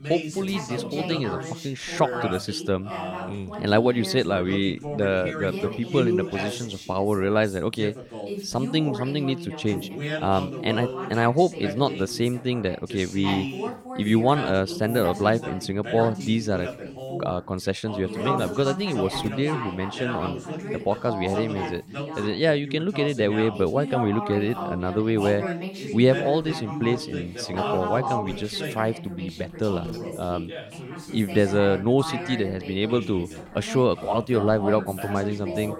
hopefully, this whole thing is a fucking shock to the system. Mm. and like what you said like we the, the the people in the positions of power realize that okay something something needs to change um and i and i hope it's not the same thing that okay we if you want a standard of life in singapore these are the uh, concessions you have to make Like because i think it was sudhir who mentioned on the podcast we had him as it as yeah you can look at it that way but why can't we look at it another way where we have all this in place in singapore why can't we just strive to be better like um if there's a no city that has been able to assure a quality of life without compromising something